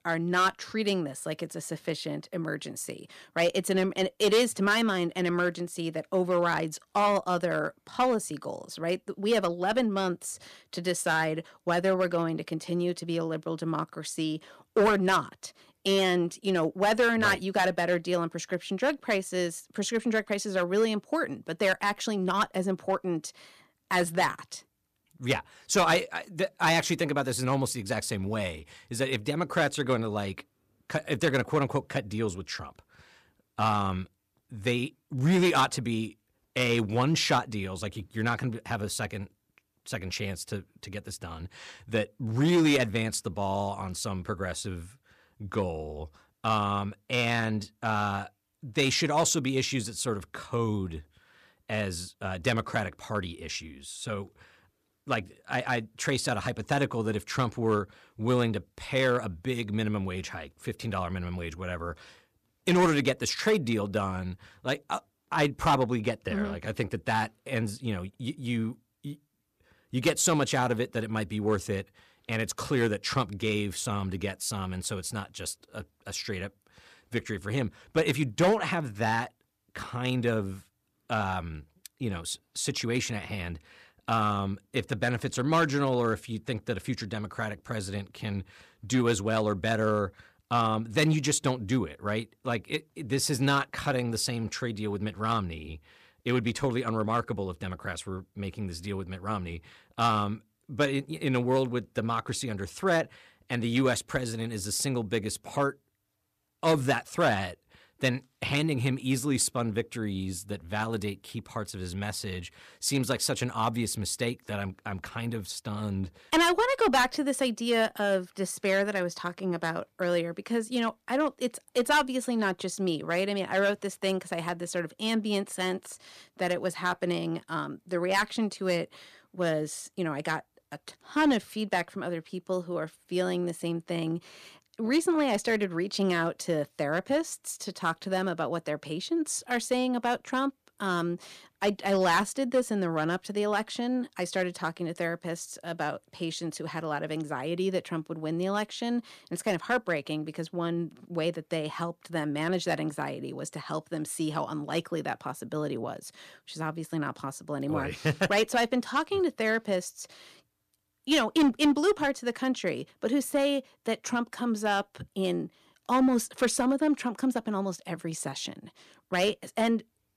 are not treating this like it's a sufficient emergency right it's an, an it is to my mind an emergency that overrides all other policy goals right we have a 11 months to decide whether we're going to continue to be a liberal democracy or not and you know whether or not right. you got a better deal on prescription drug prices prescription drug prices are really important but they're actually not as important as that yeah so i i, th- I actually think about this in almost the exact same way is that if democrats are going to like cut, if they're going to quote unquote cut deals with trump um they really ought to be a one shot deals like you, you're not going to have a second Second chance to, to get this done, that really advance the ball on some progressive goal, um, and uh, they should also be issues that sort of code as uh, Democratic Party issues. So, like I, I traced out a hypothetical that if Trump were willing to pair a big minimum wage hike, fifteen dollar minimum wage, whatever, in order to get this trade deal done, like uh, I'd probably get there. Mm-hmm. Like I think that that ends, you know, y- you. You get so much out of it that it might be worth it, and it's clear that Trump gave some to get some, and so it's not just a, a straight-up victory for him. But if you don't have that kind of um, you know situation at hand, um, if the benefits are marginal, or if you think that a future Democratic president can do as well or better, um, then you just don't do it, right? Like it, this is not cutting the same trade deal with Mitt Romney. It would be totally unremarkable if Democrats were making this deal with Mitt Romney. Um, but in, in a world with democracy under threat, and the US president is the single biggest part of that threat. Then handing him easily spun victories that validate key parts of his message seems like such an obvious mistake that I'm I'm kind of stunned. And I want to go back to this idea of despair that I was talking about earlier because you know I don't it's it's obviously not just me right. I mean I wrote this thing because I had this sort of ambient sense that it was happening. Um, the reaction to it was you know I got a ton of feedback from other people who are feeling the same thing. Recently, I started reaching out to therapists to talk to them about what their patients are saying about trump. Um, i I lasted this in the run-up to the election. I started talking to therapists about patients who had a lot of anxiety that Trump would win the election. And it's kind of heartbreaking because one way that they helped them manage that anxiety was to help them see how unlikely that possibility was, which is obviously not possible anymore. right. right? So I've been talking to therapists you know in, in blue parts of the country but who say that trump comes up in almost for some of them trump comes up in almost every session right and